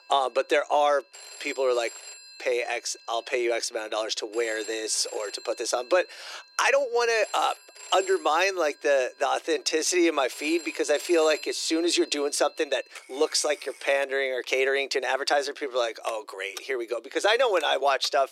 Uh, but there are people who are like, "Pay X, I'll pay you X amount of dollars to wear this or to put this on." But I don't want to. uh undermine like the the authenticity of my feed because I feel like as soon as you're doing something that looks like you're pandering or catering to an advertiser people are like, "Oh, great, here we go." Because I know when I watch stuff